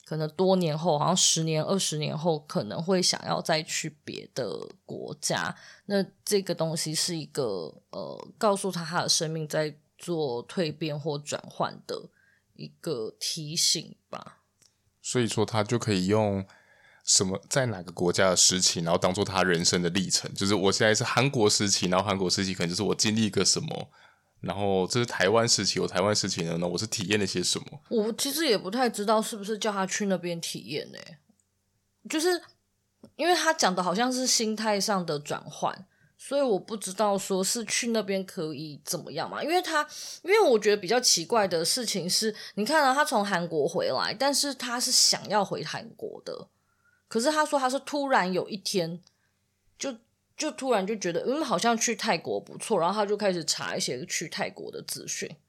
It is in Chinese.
可能多年后，好像十年、二十年后，可能会想要再去别的国家。那这个东西是一个呃，告诉他他的生命在做蜕变或转换的一个提醒吧。所以说，他就可以用什么在哪个国家的时期，然后当做他人生的历程。就是我现在是韩国时期，然后韩国时期可能就是我经历一个什么。然后这是台湾时期，我台湾时期呢，我是体验了些什么？我其实也不太知道是不是叫他去那边体验呢、欸，就是因为他讲的好像是心态上的转换，所以我不知道说是去那边可以怎么样嘛。因为他，因为我觉得比较奇怪的事情是，你看啊，他从韩国回来，但是他是想要回韩国的，可是他说他是突然有一天就。就突然就觉得嗯，好像去泰国不错，然后他就开始查一些去泰国的资讯